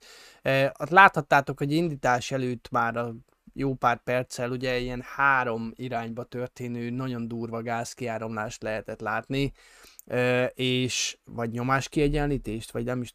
eh, ott láthattátok, hogy indítás előtt már a jó pár perccel ugye ilyen három irányba történő nagyon durva gázkiáramlást lehetett látni, eh, és vagy nyomás vagy nem is